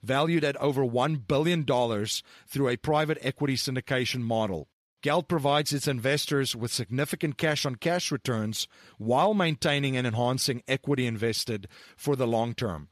valued at over one billion dollars through a private equity syndication model. Gelt provides its investors with significant cash-on-cash returns while maintaining and enhancing equity invested for the long term.